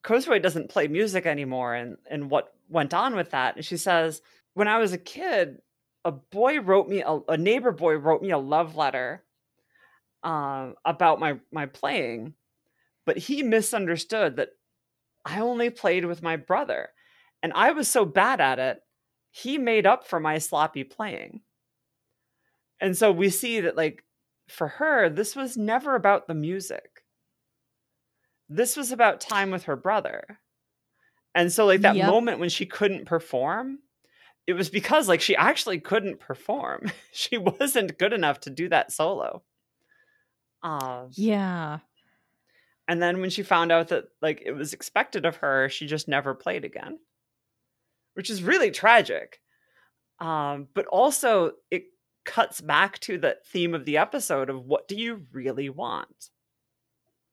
kozue doesn't play music anymore and, and what went on with that and she says when i was a kid a boy wrote me a, a neighbor boy wrote me a love letter uh, about my my playing, but he misunderstood that I only played with my brother, and I was so bad at it, he made up for my sloppy playing. And so we see that like for her, this was never about the music. This was about time with her brother, and so like that yep. moment when she couldn't perform it was because like she actually couldn't perform she wasn't good enough to do that solo um, yeah and then when she found out that like it was expected of her she just never played again which is really tragic um, but also it cuts back to the theme of the episode of what do you really want